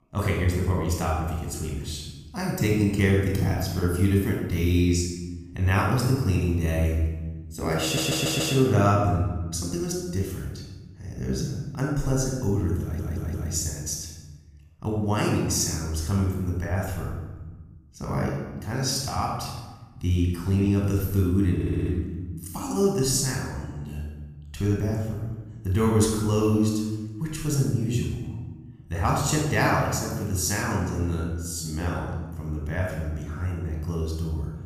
Okay, here's the part where you stop if you get squeamish. I had taken care of the cats for a few different days, and now it was the cleaning day. So I showed up and something was different. Hey, there was an unpleasant odor that I sensed. A whining sound was coming from the bathroom. So I kind of stopped the cleaning of the food and followed the sound to the bathroom. The door was closed, which was unusual. The house checked out, except for the sounds and the smell from the bathroom behind that closed door.